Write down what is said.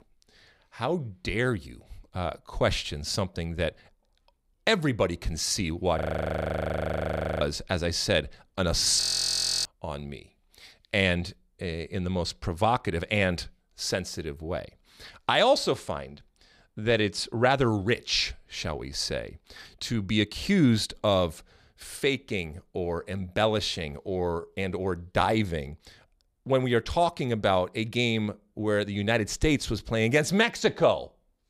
How dare you uh, question something that? everybody can see watching was, as I said, an assault on me and in the most provocative and sensitive way. I also find that it's rather rich, shall we say, to be accused of faking or embellishing or, and/ or diving when we are talking about a game where the United States was playing against Mexico.